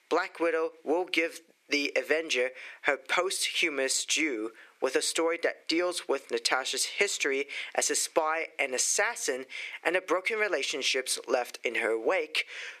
Black Widow will give the Avenger her posthumous due with a story that deals with Natasha's history as a spy and assassin and the broken relationships left in her wake